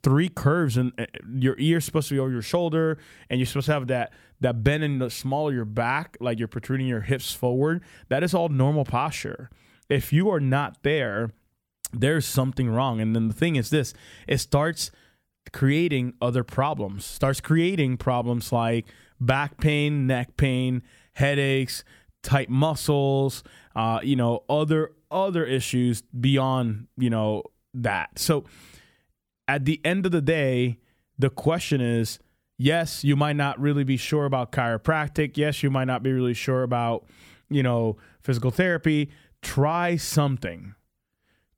three curves, and your ear is supposed to be over your shoulder, and you're supposed to have that that bend in the smaller your back, like you're protruding your hips forward. That is all normal posture. If you are not there, there's something wrong. And then the thing is this: it starts creating other problems. It starts creating problems like back pain, neck pain, headaches, tight muscles. Uh, you know, other other issues beyond you know that. So. At the end of the day, the question is, yes, you might not really be sure about chiropractic. Yes, you might not be really sure about, you know, physical therapy. Try something.